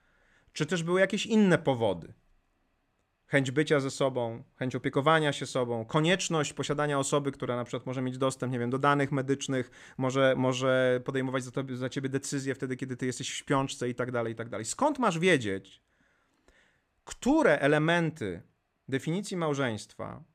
Czy też były jakieś inne powody? Chęć bycia ze sobą, chęć opiekowania się sobą, konieczność posiadania osoby, która na przykład może mieć dostęp, nie wiem, do danych medycznych, może, może podejmować za, tobie, za ciebie decyzję wtedy, kiedy ty jesteś w śpiączce, i tak Skąd masz wiedzieć? Które elementy definicji małżeństwa